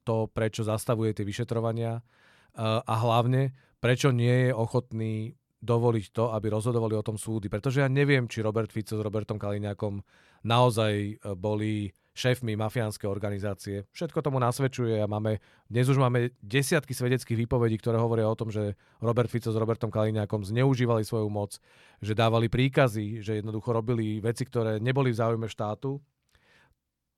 to, prečo zastavuje tie vyšetrovania a hlavne, prečo nie je ochotný dovoliť to, aby rozhodovali o tom súdy. Pretože ja neviem, či Robert Fico s Robertom Kaliniakom naozaj boli šéfmi mafiánskej organizácie. Všetko tomu nasvedčuje a máme, dnes už máme desiatky svedeckých výpovedí, ktoré hovoria o tom, že Robert Fico s Robertom Kaliniakom zneužívali svoju moc, že dávali príkazy, že jednoducho robili veci, ktoré neboli v záujme štátu.